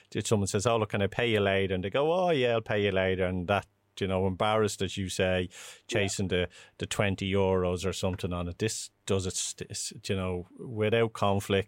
did someone says, "Oh, look, can I pay you later?" and they go, "Oh yeah, I'll pay you later and that you know, embarrassed as you say, chasing yeah. the the twenty euros or something on it. This does it. This, you know, without